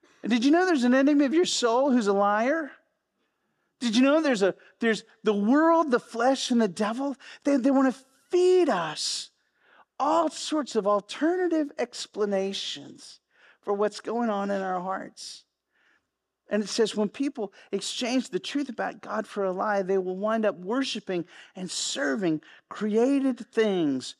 And did you know there's an enemy of your soul who's a liar did you know there's a there's the world the flesh and the devil they, they want to feed us all sorts of alternative explanations for what's going on in our hearts. And it says, when people exchange the truth about God for a lie, they will wind up worshiping and serving created things